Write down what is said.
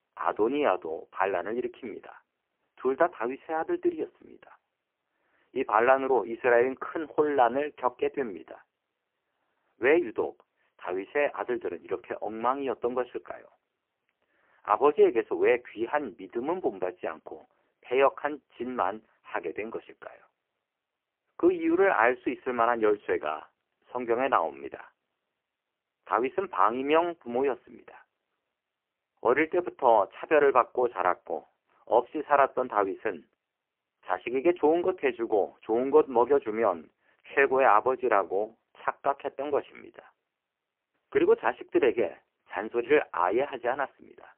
아도니아도 반란을 일으킵니다. 둘다 다윗의 아들들이었습니다. 이 반란으로 이스라엘은 큰 혼란을 겪게 됩니다. 왜 유독 다윗의 아들들은 이렇게 엉망이었던 것일까요? 아버지에게서 왜 귀한 믿음은 본받지 않고, 해역한 짓만 하게 된 것일까요? 그 이유를 알수 있을 만한 열쇠가 성경에 나옵니다. 다윗은 방이명 부모였습니다. 어릴 때부터 차별을 받고 자랐고, 없이 살았던 다윗은 자식에게 좋은 것 해주고 좋은 것 먹여주면 최고의 아버지라고 착각했던 것입니다. 그리고 자식들에게 잔소리를 아예 하지 않았습니다.